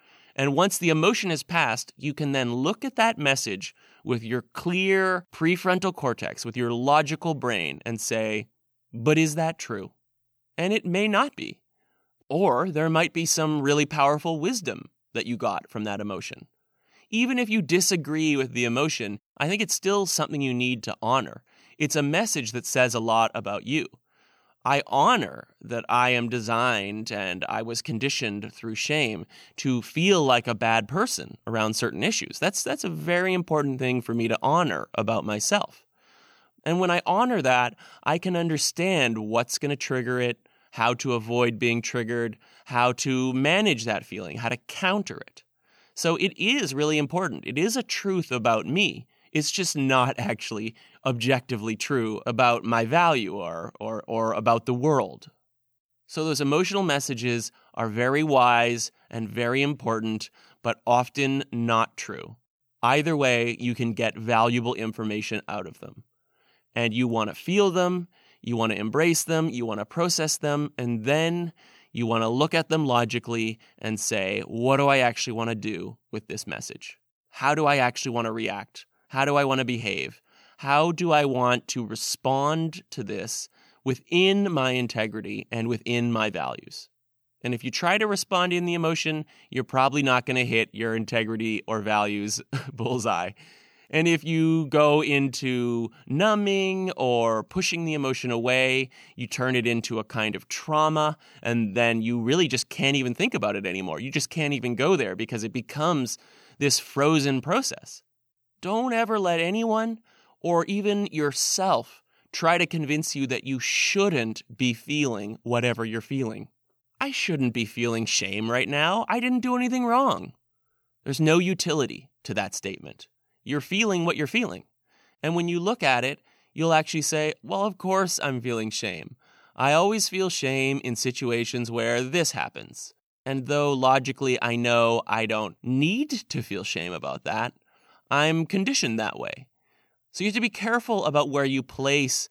And once the emotion has passed, you can then look at that message with your clear prefrontal cortex, with your logical brain and say, "But is that true?" And it may not be. Or there might be some really powerful wisdom that you got from that emotion. Even if you disagree with the emotion, I think it's still something you need to honor. It's a message that says a lot about you. I honor that I am designed and I was conditioned through shame to feel like a bad person around certain issues. That's, that's a very important thing for me to honor about myself. And when I honor that, I can understand what's going to trigger it, how to avoid being triggered, how to manage that feeling, how to counter it. So it is really important. It is a truth about me. It's just not actually objectively true about my value or, or, or about the world. So, those emotional messages are very wise and very important, but often not true. Either way, you can get valuable information out of them. And you want to feel them, you want to embrace them, you want to process them, and then you want to look at them logically and say, what do I actually want to do with this message? How do I actually want to react? How do I want to behave? How do I want to respond to this within my integrity and within my values? And if you try to respond in the emotion, you're probably not going to hit your integrity or values bullseye. And if you go into numbing or pushing the emotion away, you turn it into a kind of trauma. And then you really just can't even think about it anymore. You just can't even go there because it becomes this frozen process. Don't ever let anyone or even yourself try to convince you that you shouldn't be feeling whatever you're feeling. I shouldn't be feeling shame right now. I didn't do anything wrong. There's no utility to that statement. You're feeling what you're feeling. And when you look at it, you'll actually say, well, of course I'm feeling shame. I always feel shame in situations where this happens. And though logically I know I don't need to feel shame about that. I'm conditioned that way. So you have to be careful about where you place